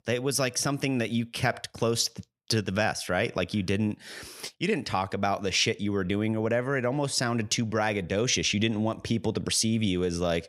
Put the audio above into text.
it was like something that you kept close to the to the vest right like you didn't you didn't talk about the shit you were doing or whatever it almost sounded too braggadocious you didn't want people to perceive you as like